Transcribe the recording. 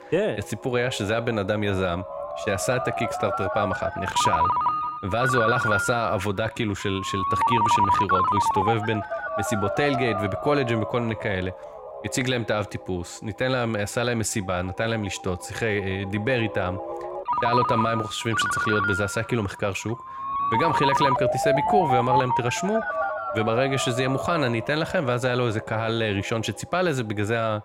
yeah. הסיפור היה שזה היה בן אדם יזם, שעשה את הקיקסטארטר פעם אחת, נכשל. ואז הוא הלך ועשה עבודה כאילו של, של תחקיר ושל מכירות, והוא הסתובב בין מסיבות טיילגייט ובקולג' ובכל מיני כאלה. הציג להם את האב טיפוס, ניתן להם, עשה להם מסיבה, נתן להם לשתות, שיחי, דיבר איתם, שאל אותם מה הם חושבים שצריך להיות בזה, עשה כאילו מחקר שוק, וגם חילק להם כרטיסי ביקור ואמר להם תירשמו, וברגע שזה יהיה מוכן אני אתן לכם, ואז היה לו איזה קהל ראשון שציפה לזה, בגלל זה